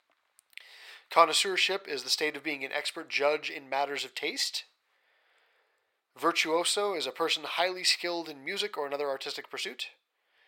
connoisseurship is the state of being an expert judge in matters of taste virtuoso is a person highly skilled in music or another artistic pursuit